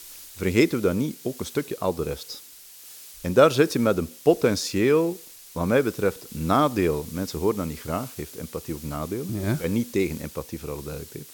Vergeten we dan niet ook een stukje al de rest? En daar zit je met een potentieel, wat mij betreft, nadeel. Mensen horen dat niet graag. Heeft empathie ook nadelen? Ja. Ik ben niet tegen empathie vooral. Dat ik, ik